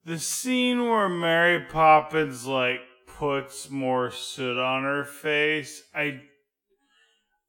the scene where mary poppins like puts more soot on her face i